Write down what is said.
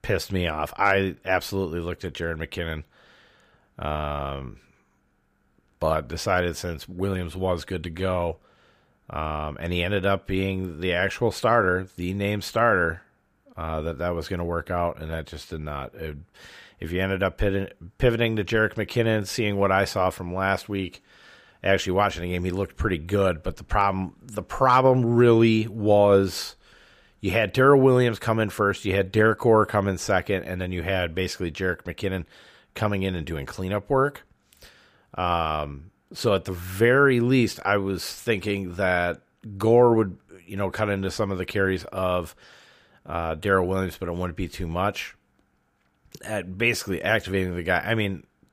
Pissed me off. I absolutely looked at Jared McKinnon. Um but decided since Williams was good to go, um, and he ended up being the actual starter, the name starter, uh, that that was going to work out, and that just did not. It, if you ended up pivoting, pivoting to Jarek McKinnon, seeing what I saw from last week, actually watching the game, he looked pretty good. But the problem, the problem really was, you had Daryl Williams come in first, you had Derek Orr come in second, and then you had basically Jarek McKinnon coming in and doing cleanup work. Um, so, at the very least, I was thinking that Gore would you know cut into some of the carries of uh Daryl Williams, but it wouldn't be too much at basically activating the guy I mean